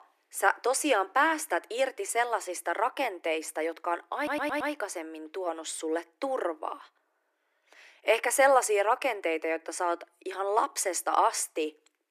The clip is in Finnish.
Sä tosiaan päästät irti sellaisista rakenteista, jotka on aikaisemmin tuonut sulle turvaa. Ehkä sellaisia rakenteita, joita sä oot ihan lapsesta asti